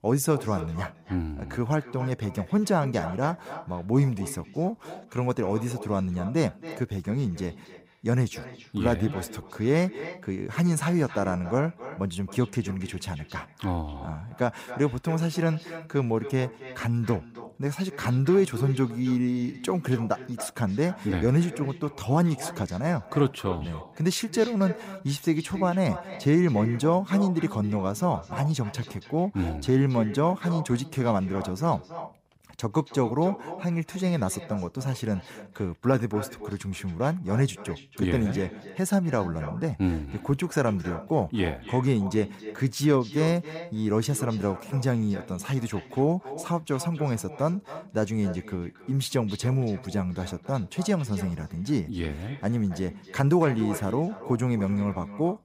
어디서 들어왔느냐? 음. 그 활동의 배경 혼자 한게 아니라 뭐 모임도 있었고 그런 것들이 어디서 들어왔느냐인데 그 배경이 이제 연해주 블라디보스토크의 그 한인 사회였다라는 걸 먼저 좀 기억해 주는 게 좋지 않을까? 아, 어. 어, 그러니까 우리가 보통 은 사실은 그뭐 이렇게 간도 내가 사실 간도의 조선족이 좀 그래도 익숙한데 네. 연해주 쪽은 또더한 익숙하잖아요. 그렇죠. 그런데 네. 실제로는 20세기 초반에 제일 먼저 한인들이 건너가서 많이 정착했고, 음. 제일 먼저 한인 조직회가 만들어져서 적극적으로 항일 투쟁에 나섰던 것도 사실은 그 블라디보스토크를 중심으로 한 연해주 쪽, 그때 예. 이제 해삼이라 불렀는데 음. 이제 그쪽 사람들이었고, 예. 거기에 이제 그 지역에. 이 러시아 사람들하고 굉장히 어떤 사이도 좋고 사업적으로 성공했었던 나중에 이제 그 임시정부 재무부장도 하셨던 최지영 선생이라든지, 예. 아니면 이제 간도 관리사로 고종의 명령을 받고